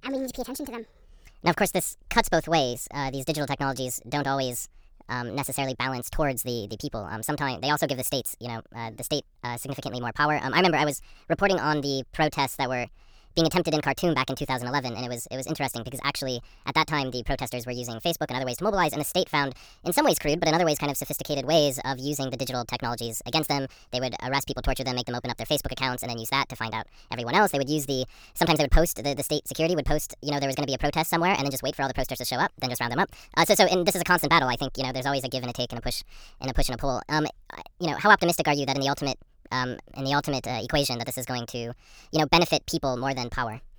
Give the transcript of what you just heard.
and we need to pay attention to them. Now, of course, this cuts both ways. Uh, These digital technologies don't always um, necessarily balance towards the the people. Um, Sometimes they also give the states, you know, uh, the state uh, significantly more power. Um, I remember I was reporting on the protests that were being attempted in Khartoum back in two thousand eleven and it was it was interesting because actually at that time the protesters were using Facebook and other ways to mobilize and the state found in some ways crude, but in other ways kind of sophisticated ways of using the digital technologies against them. They would arrest people, torture them, make them open up their Facebook accounts, and then use that to find out everyone else. They would use the. Sometimes they would post the, the state security would post. You know, there was going to be a protest somewhere, and then just wait for all the protesters to show up, then just round them up. Uh, so, so and this is a constant battle. I think you know there's always a give and a take, and a push, and a push and a pull. Um, you know, how optimistic are you that in the ultimate um, in the ultimate uh, equation, that this is going to, you know, benefit people more than power.